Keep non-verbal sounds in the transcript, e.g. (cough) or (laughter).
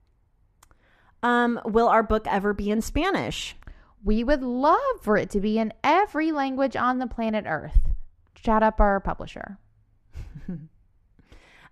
Um, will our book ever be in Spanish? We would love for it to be in every language on the planet Earth. Shout up our publisher. (laughs)